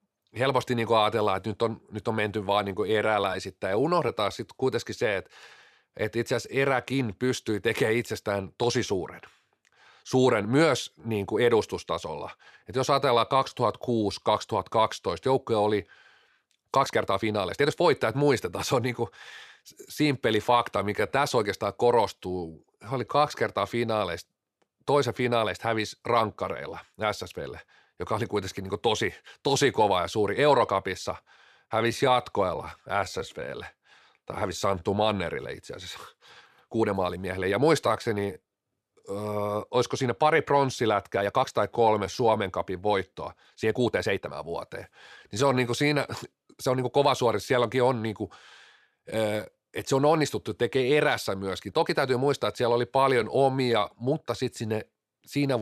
helposti niinku ajatellaan, että nyt on, nyt on menty vain niinku ja unohdetaan sitten kuitenkin se, että, et itse asiassa eräkin pystyy tekemään itsestään tosi suuren suuren myös niinku edustustasolla. Et jos ajatellaan 2006-2012, joukkue oli kaksi kertaa finaaleissa. Tietysti voittajat muistetaan, se on niinku, simppeli fakta, mikä tässä oikeastaan korostuu. Hän oli kaksi kertaa finaaleista, toisen finaaleista hävisi rankkareilla SSVlle, joka oli kuitenkin niin tosi, tosi, kova ja suuri. Eurokapissa hävisi jatkoella SSVlle, tai hävisi Santtu Mannerille itse asiassa, kuuden maalin miehelle. Ja muistaakseni, ö, olisiko siinä pari pronssilätkää ja kaksi tai kolme Suomen kapin voittoa siihen kuuteen seitsemään vuoteen. Niin se on, niin siinä, se on niin kova suori, Sielläkin on niin kuin, ö, että se on onnistuttu tekee erässä myöskin. Toki täytyy muistaa, että siellä oli paljon omia, mutta sitten siinä